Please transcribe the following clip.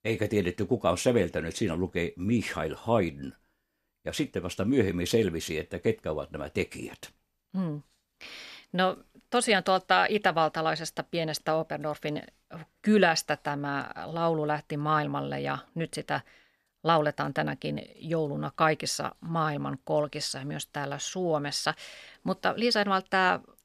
Eikä tiedetty, kuka on säveltänyt. siinä lukee Michael Haydn. Ja sitten vasta myöhemmin selvisi, että ketkä ovat nämä tekijät. Hmm. No tosiaan tuolta itävaltalaisesta pienestä Oberdorfin, kylästä tämä laulu lähti maailmalle ja nyt sitä lauletaan tänäkin jouluna kaikissa maailman kolkissa ja myös täällä Suomessa. Mutta Liisa Hervalt, tämä